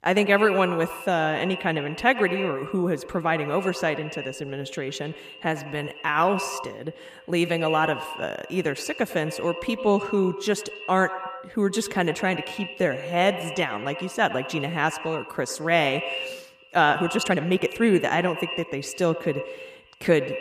I think everyone with uh, any kind of integrity or who is providing oversight into this administration has been ousted, leaving a lot of uh, either sycophants or people who just aren't, who are just kind of trying to keep their heads down, like you said, like Gina Haspel or Chris Ray. Uh, who are just trying to make it through? That I don't think that they still could, could